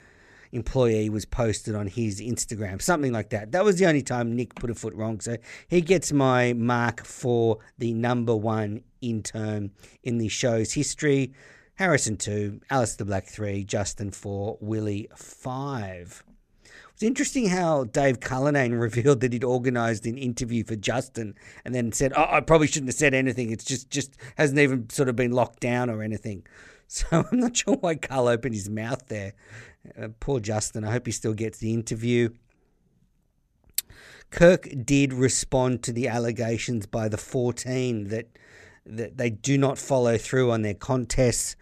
employee was posted on his Instagram, something like that. That was the only time Nick put a foot wrong, so he gets my mark for the number one intern in the show's history. Harrison, two, alistair Black, three, Justin, four, Willie, five. It's interesting how Dave Cullinane revealed that he'd organized an interview for Justin and then said, oh, I probably shouldn't have said anything. It's just, just hasn't even sort of been locked down or anything. So, I'm not sure why Carl opened his mouth there. Uh, poor Justin. I hope he still gets the interview. Kirk did respond to the allegations by the 14 that, that they do not follow through on their contests